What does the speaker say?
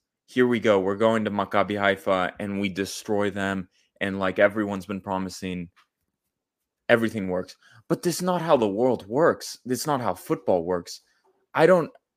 here we go we're going to Maccabi Haifa and we destroy them and like everyone's been promising everything works but this is not how the world works it's not how football works i don't